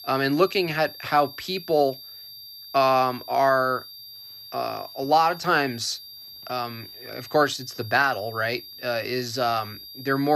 and looking at how people um, are, uh, a lot of times, um, of course, it's the battle, right, uh, is um, they're